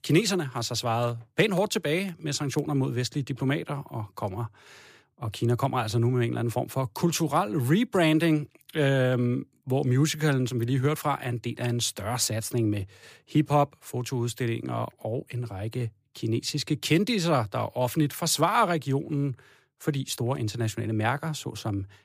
Kineserne har så svaret pænt hårdt tilbage med sanktioner mod vestlige diplomater og kommer. Og Kina kommer altså nu med en eller anden form for kulturel rebranding, øhm, hvor musicalen, som vi lige hørt fra, er en del af en større satsning med hip-hop, fotoudstillinger og en række kinesiske kendiser, der offentligt forsvarer regionen, fordi store internationale mærker, såsom